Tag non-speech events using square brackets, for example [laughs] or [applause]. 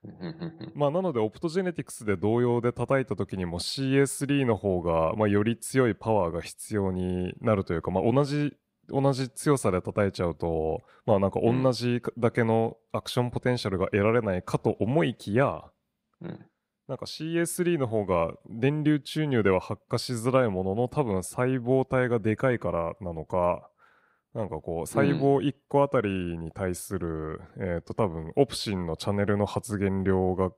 [laughs] まあなのでオプトジェネティクスで同様で叩いた時にも CA3 の方がまあより強いパワーが必要になるというかまあ同,じ同じ強さで叩いちゃうとまあなんか同じだけのアクションポテンシャルが得られないかと思いきやなんか CA3 の方が電流注入では発火しづらいものの多分細胞体がでかいからなのか。なんかこう細胞1個あたりに対する、うんえー、と多分オプシンのチャンネルの発言量が